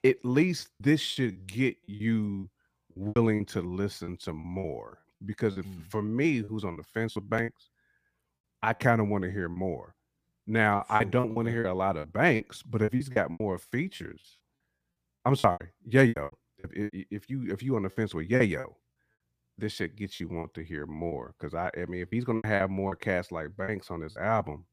at least this should get you willing to listen to more because if, mm. for me who's on the fence with banks i kind of want to hear more now i don't want to hear a lot of banks but if he's got more features i'm sorry yeah yo if, if, if you if you on the fence with yeah yo this shit gets you want to hear more because i i mean if he's gonna have more casts like banks on his album